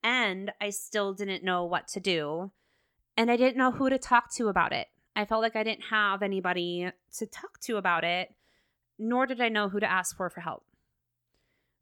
And I still didn't know what to do. And I didn't know who to talk to about it. I felt like I didn't have anybody to talk to about it nor did i know who to ask for for help